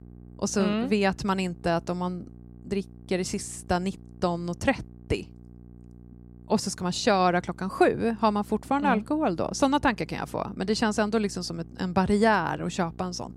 och så mm. vet man inte att om man dricker i sista 19.30 och så ska man köra klockan sju, har man fortfarande mm. alkohol då? Sådana tankar kan jag få. Men det känns ändå liksom som ett, en barriär att köpa en sån.